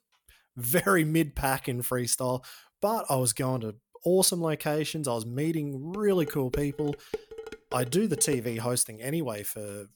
very mid pack in freestyle, but I was going to awesome locations, I was meeting really cool people. I do the t v hosting anyway for